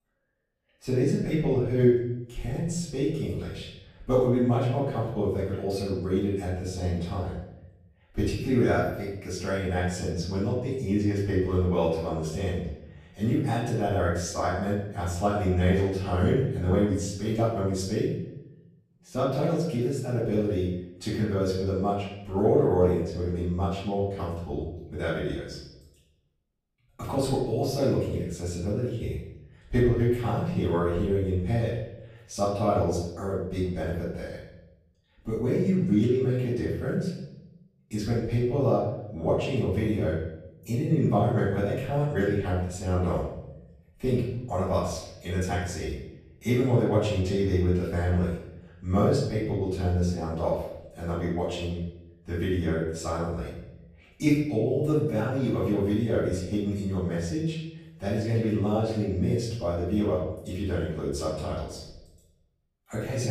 so these are people who can speak english but would be much more comfortable if they could also read it at the same time particularly with our thick australian accents we're not the easiest people in the world to understand and you add to that our excitement our slightly nasal tone and the way we speed up when we speak Subtitles give us that ability to converse with a much broader audience who are going to be much more comfortable with our videos. Of course, we're also looking at accessibility here. People who can't hear or are hearing impaired, subtitles are a big benefit there. But where you really make a difference is when people are watching your video in an environment where they can't really have the sound on. Think on a bus, in a taxi, even while they're watching TV with the family. Most people will turn the sound off and they'll be watching the video silently. If all the value of your video is hidden in your message, that is going to be largely missed by the viewer if you don't include subtitles. Okay, so